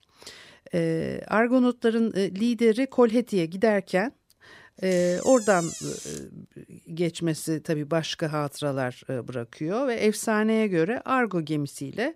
Argonotların lideri Kolheti'ye giderken oradan geçmesi tabii başka hatıralar bırakıyor ve efsaneye göre Argo gemisiyle